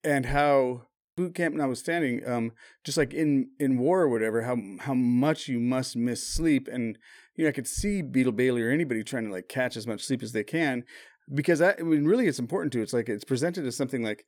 and how Boot camp, notwithstanding, um, just like in, in war or whatever. How how much you must miss sleep, and you know, I could see Beetle Bailey or anybody trying to like catch as much sleep as they can, because I, I mean, really, it's important to. It's like it's presented as something like